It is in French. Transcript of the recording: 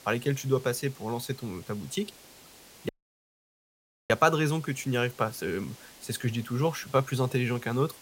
par lesquels tu dois passer pour lancer ton, ta boutique, il n'y a pas de raison que tu n'y arrives pas. C'est, c'est ce que je dis toujours, je ne suis pas plus intelligent qu'un autre,